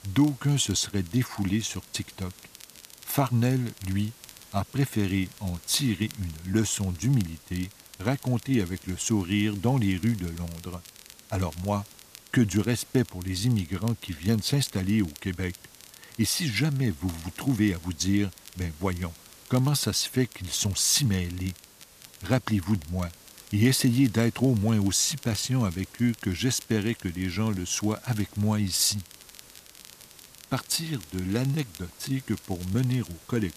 D'aucuns se seraient défoulés sur TikTok. Farnell, lui, a préféré en tirer une leçon d'humilité racontée avec le sourire dans les rues de Londres. Alors moi, que du respect pour les immigrants qui viennent s'installer au Québec. Et si jamais vous vous trouvez à vous dire, ben voyons, comment ça se fait qu'ils sont si mêlés, rappelez vous de moi, et essayez d'être au moins aussi patient avec eux que j'espérais que les gens le soient avec moi ici partir de l'anecdotique pour mener au